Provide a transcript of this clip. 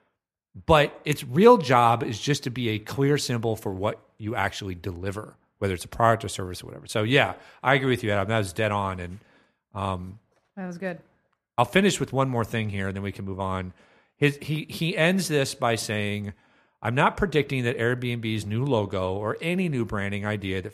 but its real job is just to be a clear symbol for what you actually deliver. Whether it's a product or service or whatever. So, yeah, I agree with you, Adam. That was dead on. And um, that was good. I'll finish with one more thing here and then we can move on. His, he, he ends this by saying I'm not predicting that Airbnb's new logo or any new branding idea that